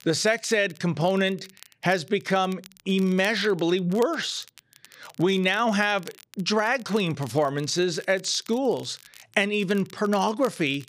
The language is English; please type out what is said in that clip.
the sex ed component has become immeasurably worse. We now have drag queen performances at schools and even pornography.